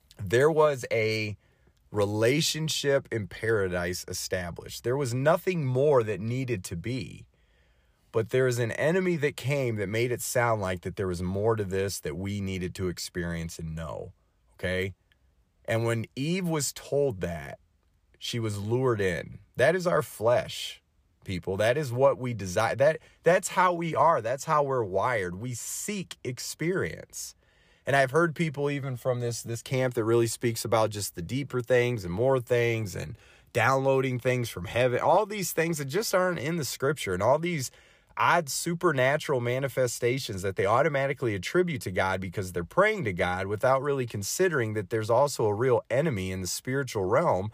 there was a relationship in paradise established there was nothing more that needed to be but there is an enemy that came that made it sound like that there was more to this that we needed to experience and know okay and when Eve was told that she was lured in that is our flesh people that is what we desire that that's how we are that's how we're wired we seek experience and i've heard people even from this this camp that really speaks about just the deeper things and more things and downloading things from heaven all these things that just aren't in the scripture and all these odd supernatural manifestations that they automatically attribute to god because they're praying to god without really considering that there's also a real enemy in the spiritual realm